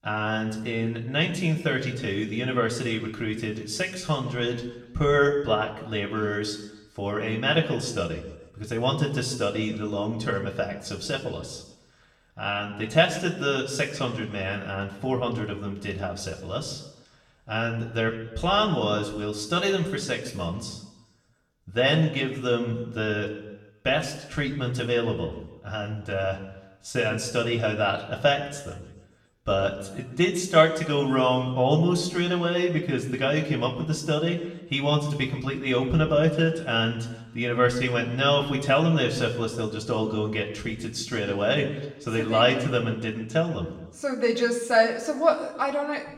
the university recruited 600 poor black laborers for a medical study. Because they wanted to study the long term effects of syphilis. And they tested the 600 men, and 400 of them did have syphilis. And their plan was we'll study them for six months, then give them the best treatment available and, uh, and study how that affects them but it did start to go wrong almost straight away because the guy who came up with the study he wanted to be completely open about it and the university went no if we tell them they have syphilis they'll just all go and get treated straight away so, so they, they lied to them and didn't tell them so they just said so what i don't